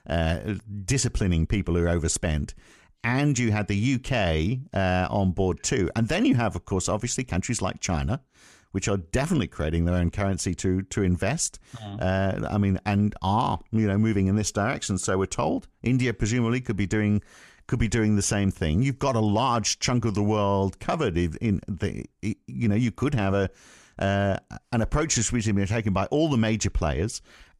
disciplining people who overspent. And you had the UK uh, on board too. And then you have, of course, obviously, countries like China. Which are definitely creating their own currency to to invest. Yeah. Uh, I mean, and are you know moving in this direction, so we're told. India presumably could be doing could be doing the same thing. You've got a large chunk of the world covered in the you know you could have a uh, an approach that's recently been taken by all the major players,